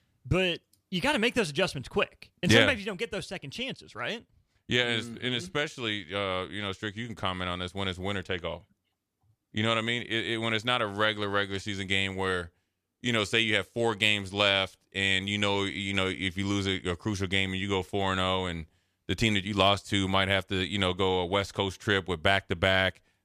but you got to make those adjustments quick. And sometimes yeah. you don't get those second chances, right? Yeah, and mm-hmm. especially uh, you know, Strick, you can comment on this when it's winner take off? You know what I mean? It, it, when it's not a regular regular season game, where you know, say you have four games left, and you know, you know, if you lose a, a crucial game and you go four zero, and the team that you lost to might have to you know go a West Coast trip with back to back,